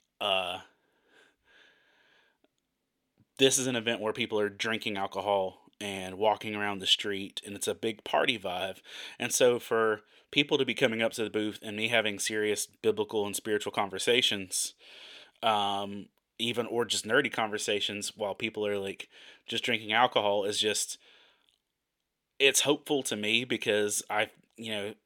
uh, this is an event where people are drinking alcohol and walking around the street, and it's a big party vibe. And so for people to be coming up to the booth and me having serious biblical and spiritual conversations, um, even or just nerdy conversations while people are like just drinking alcohol is just it's hopeful to me because I you know